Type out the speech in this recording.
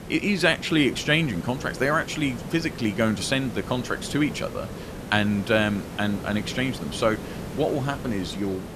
it is actually exchanging contracts they are actually physically going to send the contracts to each other and um, and and exchange them so what will happen is you'll